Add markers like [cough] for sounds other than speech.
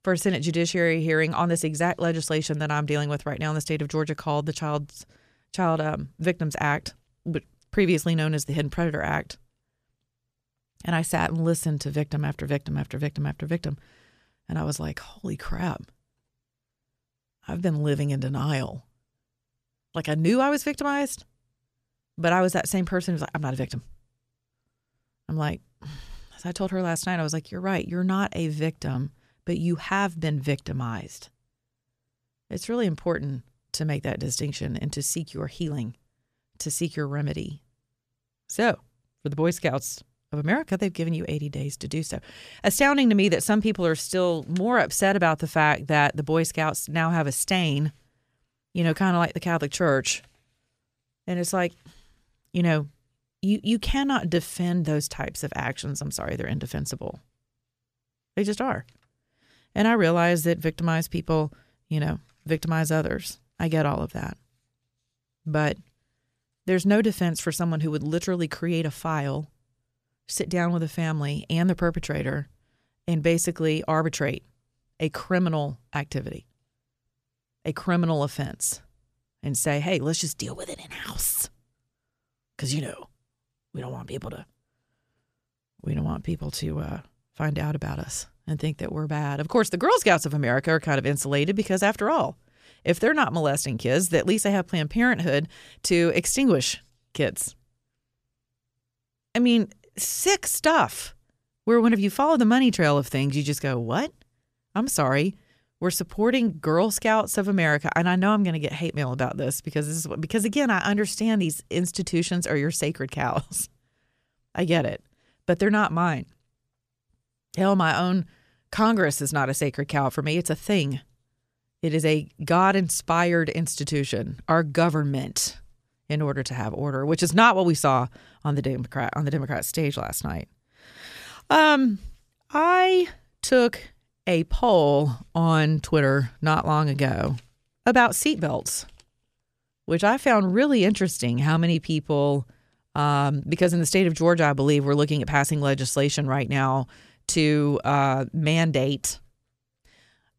for a Senate judiciary hearing on this exact legislation that I'm dealing with right now in the state of Georgia called the Child's, Child um, Victims Act, previously known as the Hidden Predator Act. And I sat and listened to victim after victim after victim after victim. And I was like, holy crap. I've been living in denial. Like, I knew I was victimized, but I was that same person who's like, I'm not a victim. I'm like, as I told her last night, I was like, You're right. You're not a victim, but you have been victimized. It's really important to make that distinction and to seek your healing, to seek your remedy. So, for the Boy Scouts, of America, they've given you 80 days to do so. Astounding to me that some people are still more upset about the fact that the Boy Scouts now have a stain, you know, kind of like the Catholic Church. And it's like, you know, you, you cannot defend those types of actions. I'm sorry, they're indefensible. They just are. And I realize that victimized people, you know, victimize others. I get all of that. But there's no defense for someone who would literally create a file sit down with a family and the perpetrator and basically arbitrate a criminal activity, a criminal offense, and say, hey, let's just deal with it in-house. Because, you know, we don't want people to... We don't want people to uh, find out about us and think that we're bad. Of course, the Girl Scouts of America are kind of insulated because, after all, if they're not molesting kids, at least they have Planned Parenthood to extinguish kids. I mean... Sick stuff where, whenever you follow the money trail of things, you just go, What? I'm sorry. We're supporting Girl Scouts of America. And I know I'm going to get hate mail about this because this is what, because again, I understand these institutions are your sacred cows. [laughs] I get it, but they're not mine. Hell, my own Congress is not a sacred cow for me. It's a thing, it is a God inspired institution, our government, in order to have order, which is not what we saw. On the Democrat on the Democrat stage last night, um, I took a poll on Twitter not long ago about seatbelts, which I found really interesting. How many people? Um, because in the state of Georgia, I believe we're looking at passing legislation right now to uh, mandate